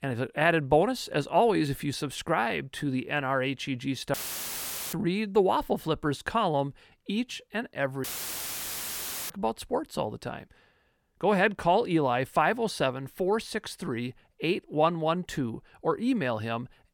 And as an added bonus, as always, if you subscribe to the NRHEG Star to read the Waffle Flippers column each and every talk about sports all the time. Go ahead, call Eli, 507-463-8112, or email him,